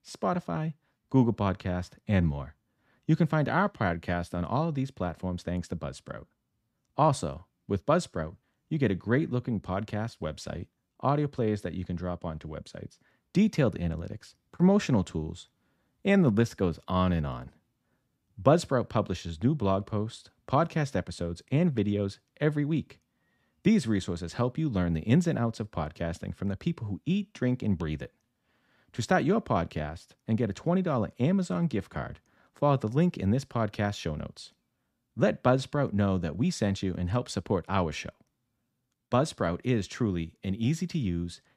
spotify google podcast and more you can find our podcast on all of these platforms thanks to buzzsprout also with buzzsprout you get a great looking podcast website audio plays that you can drop onto websites detailed analytics promotional tools and the list goes on and on buzzsprout publishes new blog posts podcast episodes and videos every week these resources help you learn the ins and outs of podcasting from the people who eat drink and breathe it to start your podcast and get a twenty dollars Amazon gift card, follow the link in this podcast show notes. Let Buzzsprout know that we sent you and help support our show. Buzzsprout is truly an easy to use